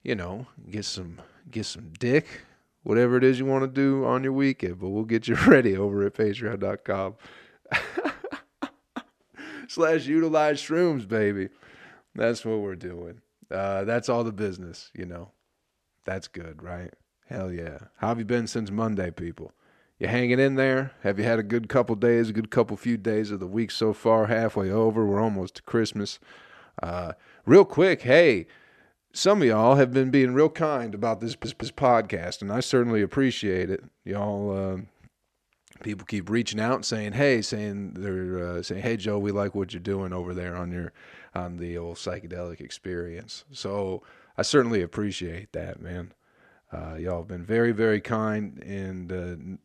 you know, get some get some dick, whatever it is you want to do on your weekend, but we'll get you ready over at patreon.com. slash utilize shrooms baby that's what we're doing uh that's all the business you know that's good right hell yeah how have you been since monday people you hanging in there have you had a good couple days a good couple few days of the week so far halfway over we're almost to christmas uh real quick hey some of y'all have been being real kind about this podcast and i certainly appreciate it y'all um uh, people keep reaching out and saying hey saying they're uh, saying hey joe we like what you're doing over there on your on the old psychedelic experience so i certainly appreciate that man uh, y'all have been very very kind and